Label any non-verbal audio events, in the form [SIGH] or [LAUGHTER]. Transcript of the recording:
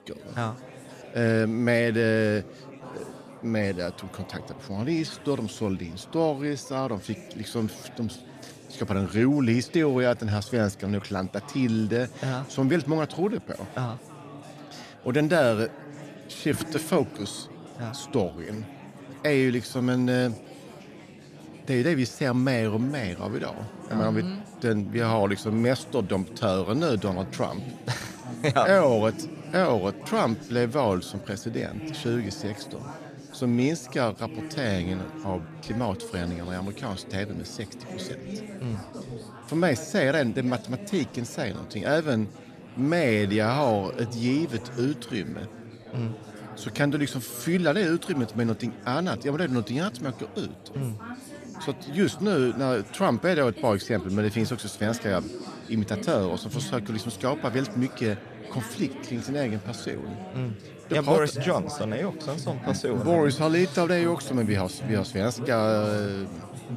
Ja. Eh, med, eh, med att de kontaktade journalister, de sålde in stories, de, fick liksom, de skapade en rolig historia, att den här svenskan nu klantat till det, ja. som väldigt många trodde på. Ja. Och den där Shift the Focus-storyn ja. är ju liksom en eh, det är det vi ser mer och mer av idag. Mm-hmm. Den, vi har liksom mästerdomptören nu, Donald Trump. [LAUGHS] ja. året, året Trump blev vald som president, 2016, så minskar rapporteringen av klimatförändringarna i amerikansk tv med 60 procent. Mm. För mig ser det, det matematiken säger matematiken någonting. Även media har ett givet utrymme. Mm. Så kan du liksom fylla det utrymmet med någonting annat, ja, men det är det nåt annat som åker ut? Så just nu när Trump är då ett bra exempel, men det finns också svenska imitatörer som mm. försöker liksom skapa väldigt mycket konflikt kring sin egen person. Mm. Ja, pratar... Boris Johnson är ju också en sån person. Boris nu. har lite av det också, men vi har, vi har svenska,